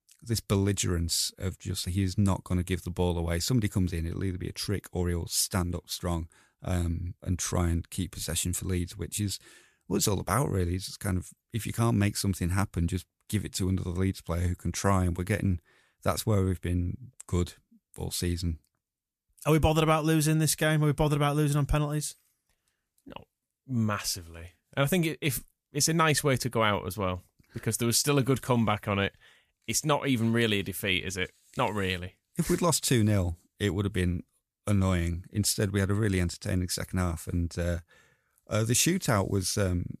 this belligerence of just—he is not going to give the ball away. Somebody comes in; it'll either be a trick or he'll stand up strong um, and try and keep possession for Leeds, which is what it's all about, really. It's just kind of if you can't make something happen, just give it to another Leeds player who can try. And we're getting—that's where we've been good all season. Are we bothered about losing this game? Are we bothered about losing on penalties? No, massively, and I think if it's a nice way to go out as well, because there was still a good comeback on it. It's not even really a defeat, is it? Not really? If we'd lost two 0 it would have been annoying. Instead, we had a really entertaining second half, and uh, uh, the shootout was,